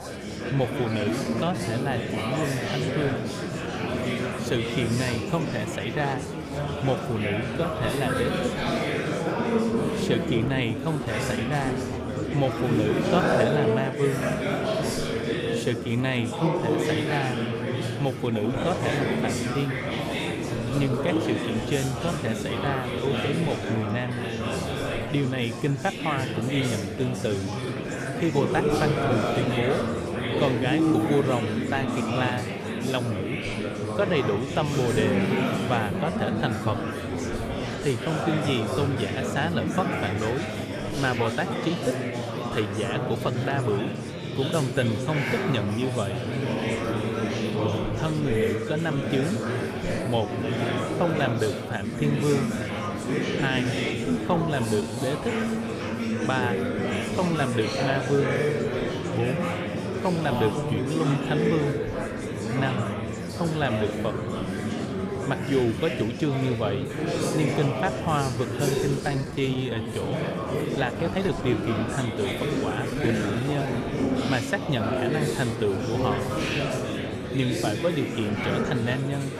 Một phụ nữ có thể là chuyển luân thánh vương sự kiện này không thể xảy ra một phụ nữ có thể là đế thích sự kiện này không thể xảy ra một phụ nữ có thể là ma vương sự kiện này không thể xảy ra một phụ nữ có thể là phạm thiên nhưng các sự kiện trên có thể xảy ra đối với một người nam điều này kinh pháp hoa cũng ghi nhận tương tự khi bồ tát văn thù tuyên bố con gái của vua rồng ta kiệt la long nữ có đầy đủ tâm bồ đề và có thể thành phật thì không riêng gì tôn giả xá lợi phất phản đối mà bồ tát trí tích thầy giả của phật đa bửu cũng đồng tình không chấp nhận như vậy thân người nữ có năm chướng một không làm được phạm thiên vương hai không làm được đế thích ba không làm được ma vương bốn không làm được chuyển luân thánh vương năm không làm được Phật. Mặc dù có chủ trương như vậy, nhưng kinh Pháp Hoa vượt hơn kinh Tăng Chi ở chỗ là khéo thấy được điều kiện thành tựu Phật quả của nữ nhân mà xác nhận khả năng thành tựu của họ. Nhưng phải với điều kiện trở thành nam nhân